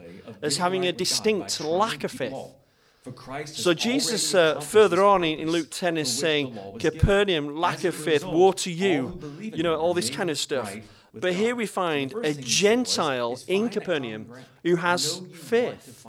as having a distinct lack of faith. so jesus uh, further on in luke 10 is saying, capernaum, lack of faith, war to you, you know, all this kind of stuff. but here we find a gentile in capernaum who has faith.